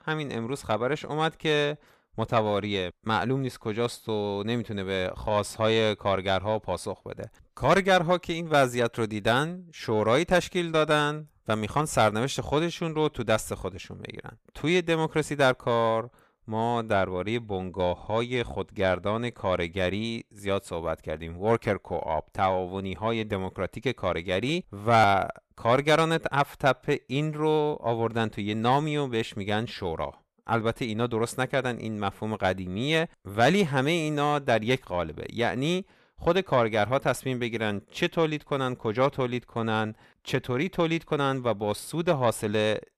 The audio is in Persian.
همین امروز خبرش اومد که متواریه معلوم نیست کجاست و نمیتونه به خاصهای کارگرها پاسخ بده کارگرها که این وضعیت رو دیدن شورای تشکیل دادن و میخوان سرنوشت خودشون رو تو دست خودشون بگیرن توی دموکراسی در کار ما درباره بنگاه های خودگردان کارگری زیاد صحبت کردیم ورکر کوآپ تعاونی های دموکراتیک کارگری و کارگرانت افتپ این رو آوردن توی نامی و بهش میگن شورا البته اینا درست نکردن این مفهوم قدیمیه ولی همه اینا در یک قالبه یعنی خود کارگرها تصمیم بگیرن چه تولید کنن کجا تولید کنن چطوری تولید کنن و با سود حاصله